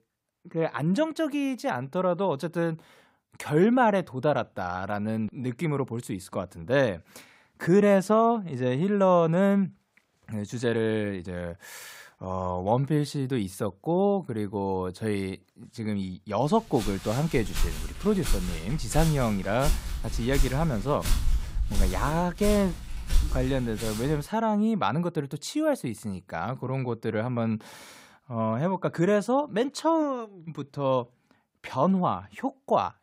그, 안정적이지 않더라도 어쨌든 결말에 도달했다라는 느낌으로 볼수 있을 것 같은데, 그래서 이제 힐러는 주제를 이제, 어, 원필씨도 있었고, 그리고 저희 지금 이 여섯 곡을 또 함께 해주신 우리 프로듀서님, 지상이 형이랑 같이 이야기를 하면서, 뭔가 약에 관련돼서 왜냐하면 사랑이 많은 것들을 또 치유할 수 있으니까 그런 것들을 한번 어, 해볼까 그래서 맨 처음부터 변화 효과